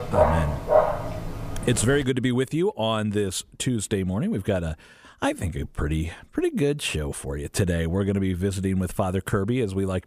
amen it's very good to be with you on this Tuesday morning. We've got a, I think, a pretty, pretty good show for you today. We're going to be visiting with Father Kirby as we